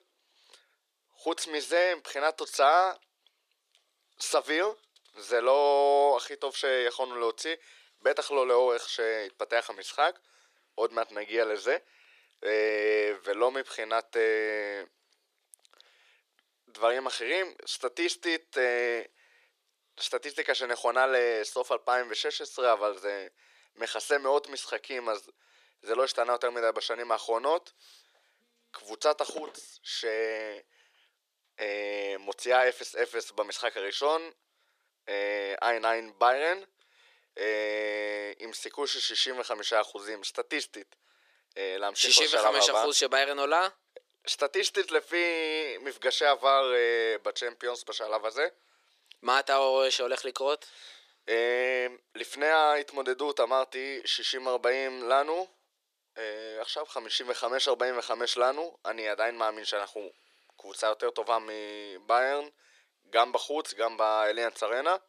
חוץ מזה, מבחינת תוצאה, סביר. זה לא הכי טוב שיכולנו להוציא, בטח לא לאורך שהתפתח המשחק. עוד מעט נגיע לזה. אה, ולא מבחינת אה, דברים אחרים. סטטיסטית... אה, סטטיסטיקה שנכונה לסוף 2016, אבל זה מכסה מאות משחקים, אז זה לא השתנה יותר מדי בשנים האחרונות. קבוצת החוץ שמוציאה אה, 0-0 במשחק הראשון, עין עין ביירן, עם סיכוי של 65 אחוזים, סטטיסטית, אה, להמשיך בשלב הבא. 65 אחוז שביירן עולה? סטטיסטית לפי מפגשי עבר אה, בצ'מפיונס בשלב הזה. מה אתה רואה שהולך לקרות? Uh, לפני ההתמודדות אמרתי, 60-40 לנו, uh, עכשיו 55-45 לנו. אני עדיין מאמין שאנחנו קבוצה יותר טובה מביירן, גם בחוץ, גם באליאנס צרנה,